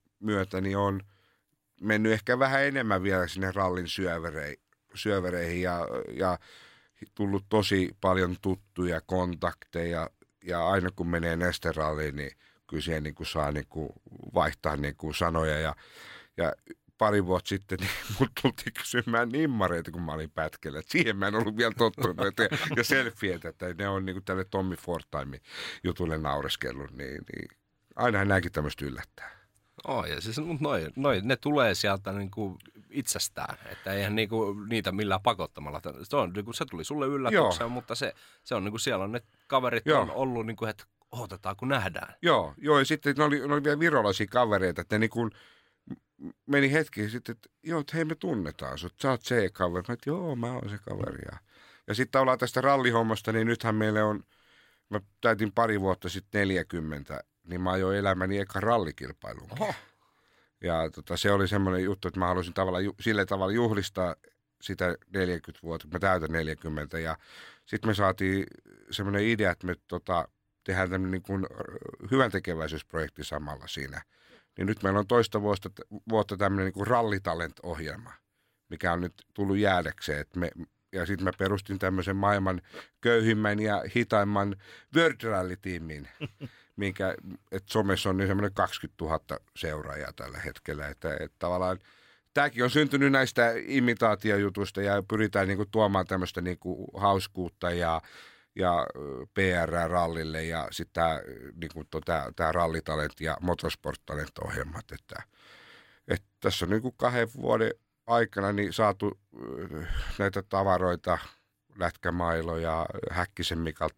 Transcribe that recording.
myötä, niin on mennyt ehkä vähän enemmän vielä sinne rallin syövereihin, syövereihin ja, ja tullut tosi paljon tuttuja kontakteja, ja aina kun menee näistä ralliin, niin kyllä siihen niin saa niin vaihtaa niin sanoja, ja ja pari vuotta sitten niin mut tultiin kysymään nimmareita, kun mä olin pätkellä. Että siihen mä en ollut vielä tottunut. Ja, ja selfieitä, että ne on niinku tälle Tommy Fortaimin jutulle naureskellut. Niin, niin. Aina näinkin tämmöistä yllättää. Joo, oh, ja siis, mut ne tulee sieltä niinku itsestään, että eihän niinku niitä millään pakottamalla. Se, on, niinku, se tuli sulle yllätykseen, Joo. mutta se, se on, niinku, siellä on ne kaverit Joo. on ollut, niinku, että odotetaan kun nähdään. Joo, Joo ja sitten ne no oli, no oli vielä virolaisia kavereita, että niin kuin, meni hetki sitten, että joo, hei me tunnetaan sut, sä oot se kaveri. että joo, mä oon se kaveri. Mm. Ja, sitten ollaan tästä rallihommasta, niin nythän meillä on, mä täytin pari vuotta sitten 40, niin mä ajoin elämäni eka rallikilpailuun. Oh. Ja tota, se oli semmoinen juttu, että mä halusin tavalla sillä tavalla juhlistaa sitä 40 vuotta, mä täytän 40. Ja sitten me saatiin semmoinen idea, että me tota, tehdään tämmöinen niin kun, hyvän tekeväisyysprojekti samalla siinä niin nyt meillä on toista vuotta, vuotta tämmöinen niin rallitalent-ohjelma, mikä on nyt tullut jäädäkseen. Et me, ja sitten mä perustin tämmöisen maailman köyhimmän ja hitaimman World rally minkä, et somessa on niin semmoinen 20 000 seuraajaa tällä hetkellä. Että, et tavallaan tämäkin on syntynyt näistä imitaatiojutuista ja pyritään niinku tuomaan tämmöistä niinku hauskuutta ja ja PR-rallille ja sitten tämä niinku, tää, tää rallitalent ja ohjelmat. Että, et tässä on niinku kahden vuoden aikana niin saatu näitä tavaroita, lätkämailoja, häkkisen